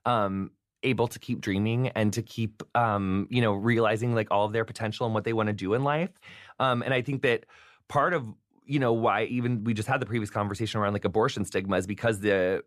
um, able to keep dreaming and to keep um, you know realizing like all of their potential and what they want to do in life um, and i think that part of you know why even we just had the previous conversation around like abortion stigmas because the